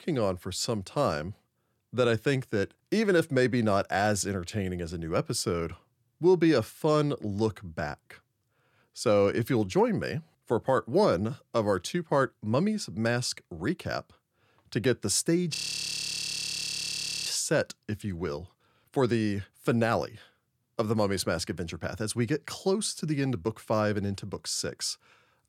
on for some time that I think that, even if maybe not as entertaining as a new episode, will be a fun look back. So, if you'll join me for part one of our two part Mummy's Mask recap to get the stage set, if you will, for the finale of the mummy's mask adventure path as we get close to the end of book five and into book six